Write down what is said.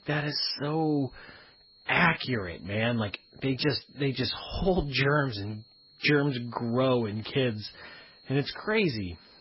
that is so accurate man like they just they just hold germs and germs grow in kids and it's crazy.